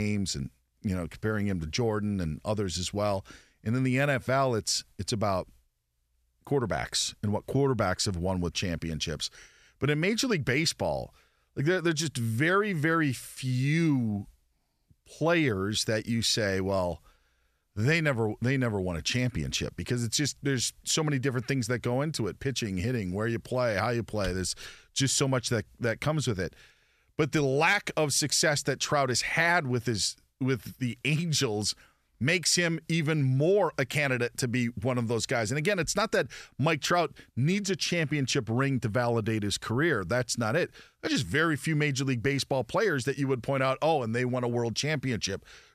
and you know comparing him to Jordan and others as well and then the NFL it's it's about quarterbacks and what quarterbacks have won with championships but in major league baseball like they're, they're just very very few players that you say well they never they never won a championship because it's just there's so many different things that go into it pitching hitting where you play how you play there's just so much that that comes with it but the lack of success that trout has had with his with the angels Makes him even more a candidate to be one of those guys. And again, it's not that Mike Trout needs a championship ring to validate his career. That's not it. There's just very few Major League Baseball players that you would point out, oh, and they won a world championship.